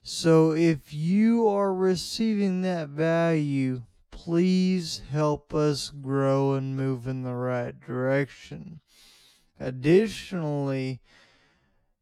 So if you are receiving that value, please help us grow and move in the right direction. Additionally,